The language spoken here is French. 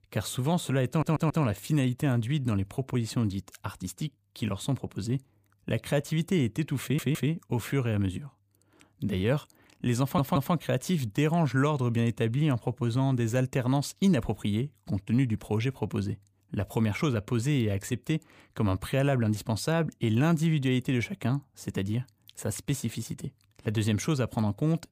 Car souvent cela étant la finalité induite dans les propositions dites artistiques qui leur sont proposées, la créativité est étouffée au fur et à mesure. D'ailleurs, les enfants créatifs dérangent l'ordre bien établi en proposant des alternances inappropriées compte tenu du projet proposé. La première chose à poser et à accepter comme un préalable indispensable est l'individualité de chacun, c'est-à-dire sa spécificité. La deuxième chose à prendre en compte